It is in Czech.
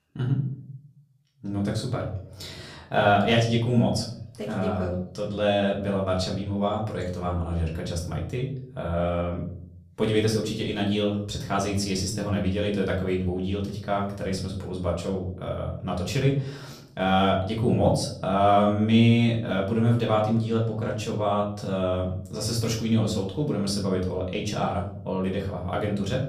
Mm-hmm. No tak super. Uh, já ti děkuji moc. Tak děkuji. Uh, tohle byla Barča Bímová, projektová manažerka Just Mighty. Uh, Podívejte se určitě i na díl předcházející, jestli jste ho neviděli. To je takový dvou díl, teďka, který jsme spolu s Barčou uh, natočili. Uh, děkuju moc. Uh, my uh, budeme v devátém díle pokračovat uh, zase s trošku jinou soudku. Budeme se bavit o HR, o lidech v agentuře.